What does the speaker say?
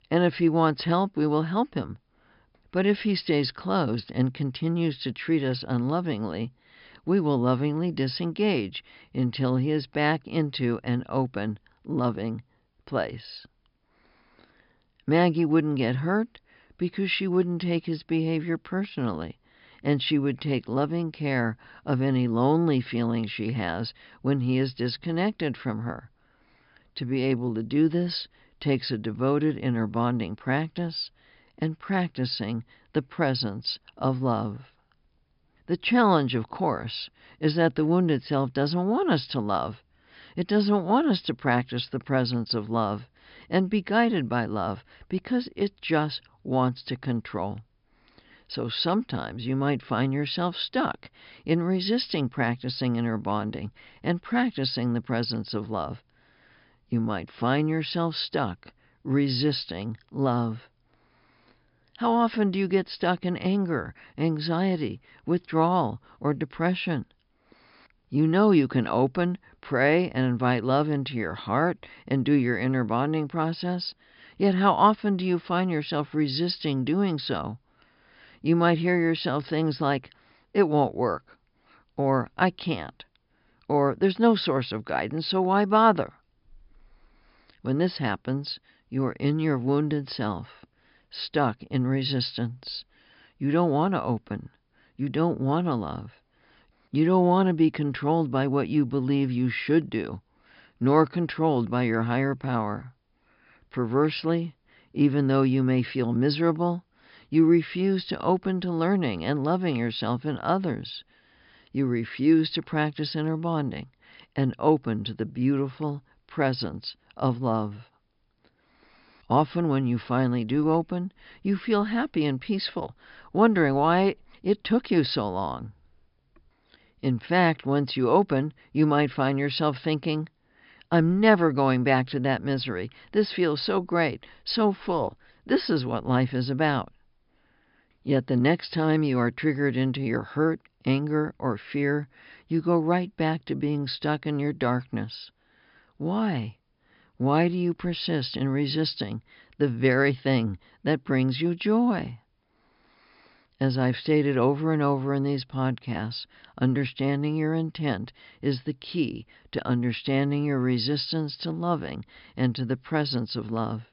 And if he wants help, we will help him; but if he stays closed and continues to treat us unlovingly, we will lovingly disengage until he is back into an open, loving place. Maggie wouldn't get hurt. Because she wouldn't take his behavior personally, and she would take loving care of any lonely feeling she has when he is disconnected from her. To be able to do this takes a devoted inner bonding practice, and practicing the presence of love. The challenge, of course, is that the wound itself doesn't want us to love; it doesn't want us to practise the presence of love. And be guided by love because it just wants to control. So sometimes you might find yourself stuck in resisting practicing inner bonding and practicing the presence of love. You might find yourself stuck resisting love. How often do you get stuck in anger, anxiety, withdrawal, or depression? You know you can open, pray and invite love into your heart and do your inner bonding process yet how often do you find yourself resisting doing so you might hear yourself things like it won't work or i can't or there's no source of guidance so why bother when this happens you're in your wounded self stuck in resistance you don't want to open you don't want to love you don't want to be controlled by what you believe you should do, nor controlled by your higher power. Perversely, even though you may feel miserable, you refuse to open to learning and loving yourself and others. You refuse to practice inner bonding and open to the beautiful presence of love. Often when you finally do open, you feel happy and peaceful, wondering why it took you so long. In fact, once you open, you might find yourself thinking, I'm never going back to that misery. This feels so great, so full. This is what life is about. Yet the next time you are triggered into your hurt, anger, or fear, you go right back to being stuck in your darkness. Why? Why do you persist in resisting the very thing that brings you joy? As I've stated over and over in these podcasts, understanding your intent is the key to understanding your resistance to loving and to the presence of love.